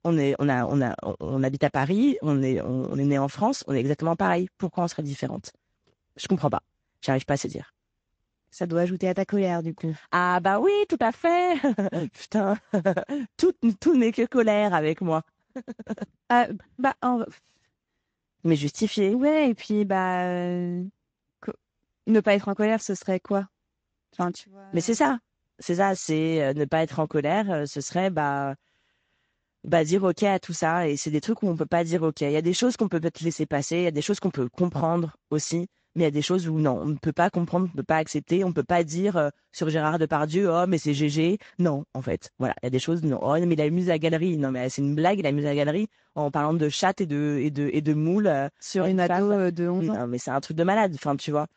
on est, on, a, on, a, on, on habite à Paris, on est, on, on est né en France, on est exactement pareil. Pourquoi on serait différente Je ne comprends pas. J'arrive pas à se dire. Ça doit ajouter à ta colère, du coup. Ah bah oui, tout à fait. Putain, tout, tout n'est que colère avec moi. euh, bah. En... Mais justifié. Ouais. Et puis bah euh... Co- ne pas être en colère, ce serait quoi Enfin, tu. Ouais. Mais c'est ça, c'est ça. C'est euh, ne pas être en colère, euh, ce serait bah bah dire ok à tout ça. Et c'est des trucs où on peut pas dire ok. Il y a des choses qu'on peut laisser passer. Il y a des choses qu'on peut comprendre aussi. Mais il y a des choses où, non, on ne peut pas comprendre, on ne peut pas accepter, on ne peut pas dire euh, sur Gérard Depardieu, oh, mais c'est GG !» Non, en fait, voilà, il y a des choses, non, oh, mais il a la galerie. Non, mais c'est une blague, il a la galerie en parlant de chatte et de, et de, et de moule. Euh, sur et une, une ato euh, de honte. Non, mais c'est un truc de malade, fin, tu vois.